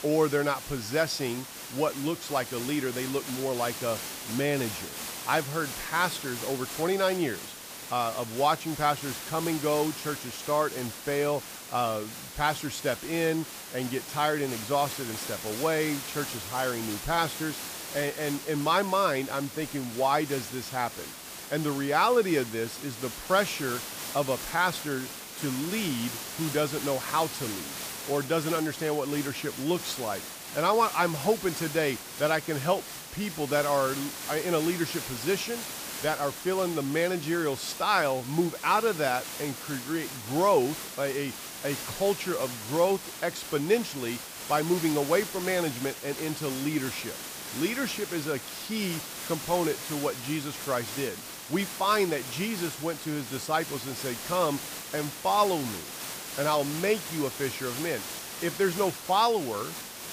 or they're not possessing what looks like a leader, they look more like a manager. I've heard pastors over 29 years. Uh, of watching pastors come and go, churches start and fail, uh, pastors step in and get tired and exhausted and step away. Churches hiring new pastors, and, and in my mind, I'm thinking, why does this happen? And the reality of this is the pressure of a pastor to lead who doesn't know how to lead or doesn't understand what leadership looks like. And I want, I'm hoping today that I can help people that are in a leadership position. That are filling the managerial style, move out of that and create growth, a, a culture of growth exponentially by moving away from management and into leadership. Leadership is a key component to what Jesus Christ did. We find that Jesus went to his disciples and said, Come and follow me, and I'll make you a fisher of men. If there's no follower,